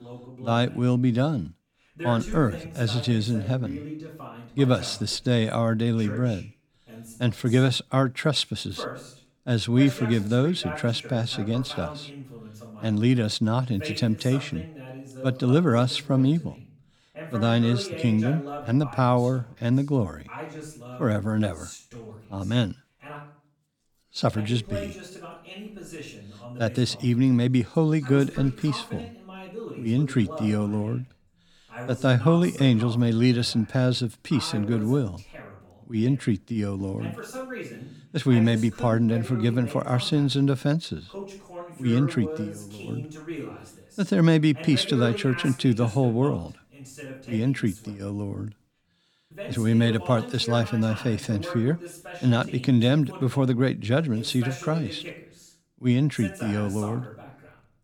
thy will be done, on earth as it is in heaven. Give us this day our daily bread, and forgive us our trespasses, as we forgive those who trespass against us and lead us not into temptation, but deliver us from evil. For thine is the kingdom, and the power, and the glory, forever and ever. Amen. Suffrages be. That this evening may be holy, good and peaceful, we entreat thee, O Lord. That thy holy angels may lead us in paths of peace and goodwill, we entreat thee, O Lord. That we may be pardoned and forgiven for our sins and offenses. We entreat thee, O Lord, that there may be peace to thy church and to the whole world. We entreat thee, O Lord, that we may depart this life in thy faith and fear, and not be condemned before the great judgment seat of Christ. We entreat thee, O Lord,